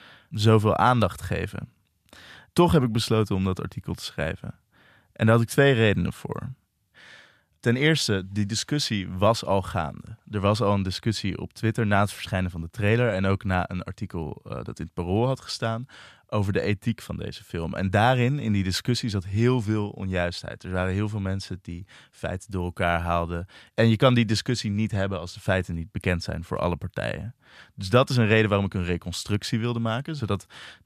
zoveel aandacht geven? Toch heb ik besloten om dat artikel te schrijven. En daar had ik twee redenen voor. Ten eerste, die discussie was al gaande. Er was al een discussie op Twitter na het verschijnen van de trailer. En ook na een artikel uh, dat in het parool had gestaan. Over de ethiek van deze film. En daarin, in die discussie, zat heel veel onjuistheid. Er waren heel veel mensen die feiten door elkaar haalden. En je kan die discussie niet hebben als de feiten niet bekend zijn voor alle partijen. Dus dat is een reden waarom ik een reconstructie wilde maken. Zodat